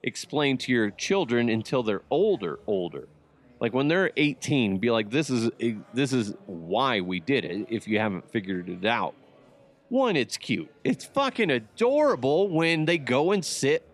explain to your children until they're older older like when they're 18 be like this is this is why we did it if you haven't figured it out one, it's cute. It's fucking adorable when they go and sit